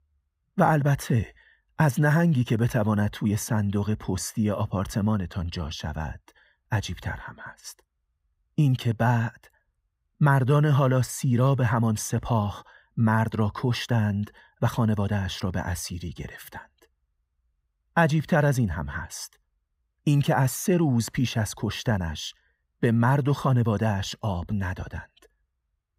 و البته از نهنگی که بتواند توی صندوق پستی آپارتمانتان جا شود عجیب تر هم هست. اینکه بعد مردان حالا سیرا به همان سپاه مرد را کشتند و خانوادهاش را به اسیری گرفتند. عجیبتر از این هم هست. اینکه از سه روز پیش از کشتنش به مرد و خانوادهاش آب ندادند.